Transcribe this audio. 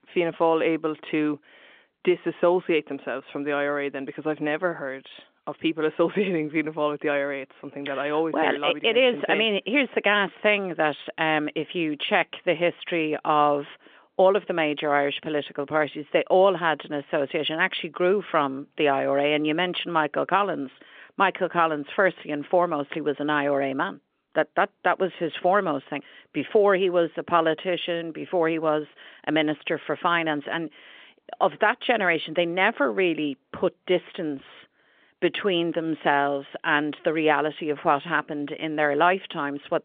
Fianna Fáil able to disassociate themselves from the IRA then? Because I've never heard of people associating Fianna Fáil with the IRA. It's something that I always hear a lot. It is. I mean, here's the gas thing that um, if you check the history of... All of the major Irish political parties, they all had an association, actually grew from the IRA. And you mentioned Michael Collins. Michael Collins, firstly and foremost, he was an IRA man. That that that was his foremost thing. Before he was a politician, before he was a minister for finance. And of that generation, they never really put distance between themselves and the reality of what happened in their lifetimes.